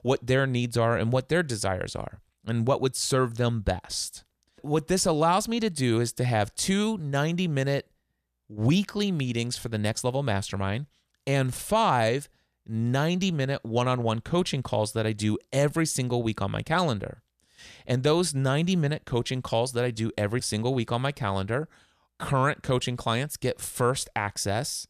what their needs are and what their desires are. And what would serve them best? What this allows me to do is to have two 90 minute weekly meetings for the Next Level Mastermind and five 90 minute one on one coaching calls that I do every single week on my calendar. And those 90 minute coaching calls that I do every single week on my calendar, current coaching clients get first access.